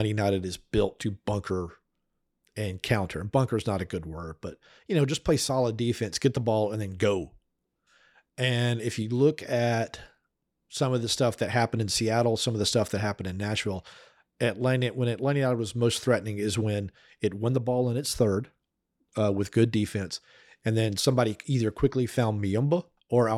United is built to bunker and counter and bunker is not a good word but you know just play solid defense get the ball and then go and if you look at some of the stuff that happened in seattle some of the stuff that happened in nashville at when Atlanta lenny was most threatening is when it won the ball in its third uh, with good defense and then somebody either quickly found miyumba or